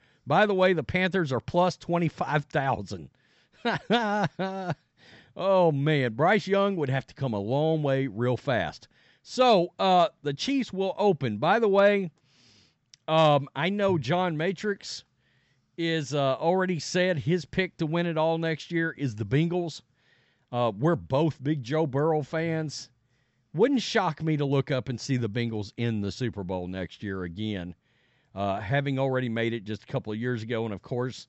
by the way the panthers are plus 25000 oh man bryce young would have to come a long way real fast so uh, the chiefs will open by the way um, i know john matrix is uh, already said his pick to win it all next year is the bengals uh, we're both big Joe Burrow fans. Wouldn't shock me to look up and see the Bengals in the Super Bowl next year again, uh, having already made it just a couple of years ago. And of course,